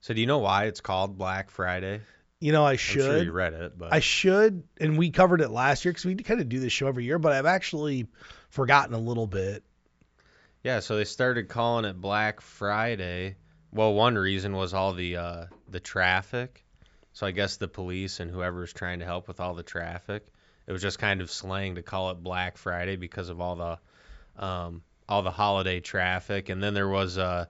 so do you know why it's called Black Friday? You know I should. I'm sure you read it, but I should, and we covered it last year because we kind of do this show every year. But I've actually forgotten a little bit. Yeah, so they started calling it Black Friday. Well, one reason was all the uh, the traffic. So I guess the police and whoever's trying to help with all the traffic, it was just kind of slang to call it Black Friday because of all the um, all the holiday traffic. And then there was uh,